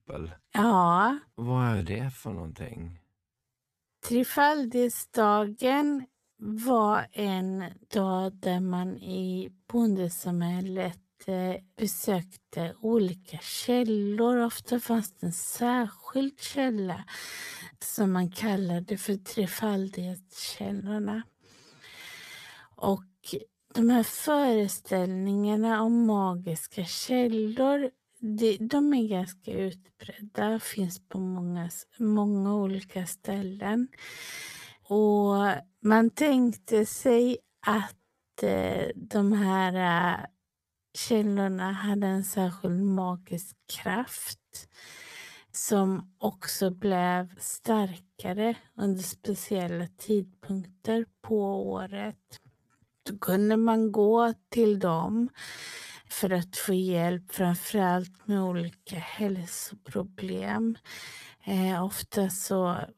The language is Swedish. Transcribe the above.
Ja. Vad är det för någonting? Trefaldighetsdagen var en dag där man i bondesamhället besökte olika källor. Ofta fanns det en särskild källa som man kallade för Trefaldighetskällorna. Och de här föreställningarna om magiska källor, de är ganska utbredda och finns på många, många olika ställen. Och man tänkte sig att de här källorna hade en särskild magisk kraft som också blev starkare under speciella tidpunkter på året. Då kunde man gå till dem för att få hjälp, framförallt med olika hälsoproblem. Eh, Ofta så